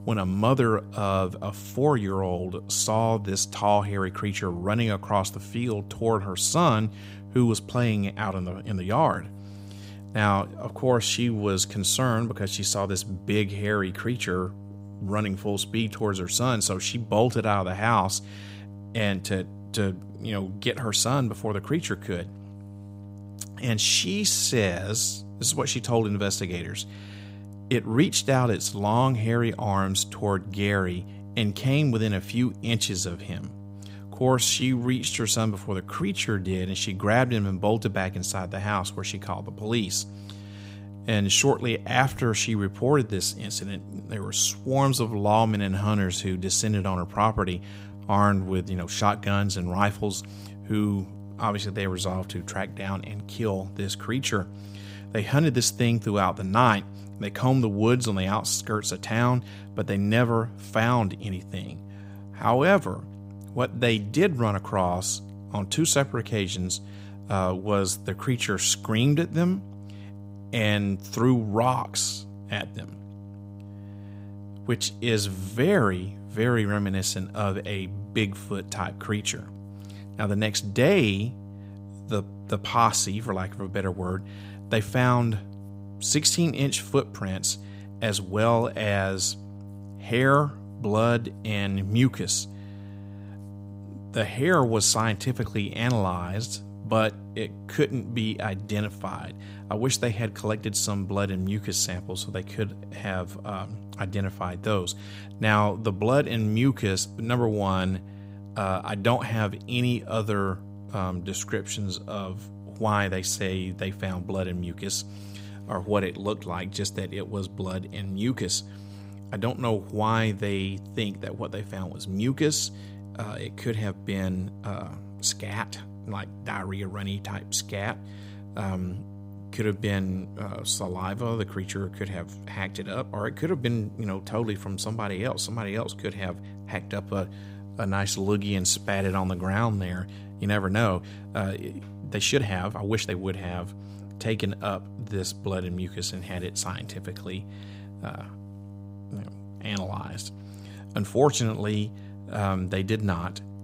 when a mother of a four year old saw this tall, hairy creature running across the field toward her son who was playing out in the, in the yard. Now, of course, she was concerned because she saw this big hairy creature running full speed towards her son, so she bolted out of the house and to to, you know, get her son before the creature could. And she says, this is what she told investigators, it reached out its long hairy arms toward Gary and came within a few inches of him. Of course, she reached her son before the creature did and she grabbed him and bolted back inside the house where she called the police and shortly after she reported this incident there were swarms of lawmen and hunters who descended on her property armed with you know shotguns and rifles who obviously they resolved to track down and kill this creature they hunted this thing throughout the night they combed the woods on the outskirts of town but they never found anything however what they did run across on two separate occasions uh, was the creature screamed at them and threw rocks at them which is very very reminiscent of a bigfoot type creature now the next day the the posse for lack of a better word they found 16 inch footprints as well as hair blood and mucus the hair was scientifically analyzed but it couldn't be identified I wish they had collected some blood and mucus samples so they could have um, identified those. Now, the blood and mucus, number one, uh, I don't have any other um, descriptions of why they say they found blood and mucus or what it looked like, just that it was blood and mucus. I don't know why they think that what they found was mucus. Uh, it could have been uh, scat, like diarrhea, runny type scat. Um, could have been uh, saliva. The creature could have hacked it up, or it could have been, you know, totally from somebody else. Somebody else could have hacked up a, a nice loogie and spat it on the ground. There, you never know. Uh, they should have. I wish they would have taken up this blood and mucus and had it scientifically uh, you know, analyzed. Unfortunately, um, they did not,